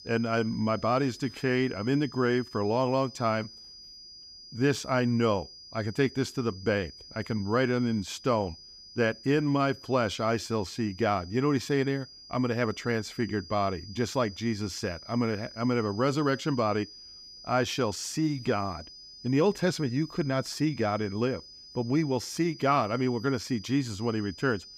and I'm, my body is decayed, I'm in the grave for a long, long time, this I know. I can take this to the bank. I can write it in stone that in my flesh I shall see God. You know what he's saying there? I'm going to have a transfigured body, just like Jesus said. I'm going to ha- I'm going to have a resurrection body. I shall see God. In the Old Testament, you could not see God and live, but we will see God. I mean, we're going to see Jesus when He returns.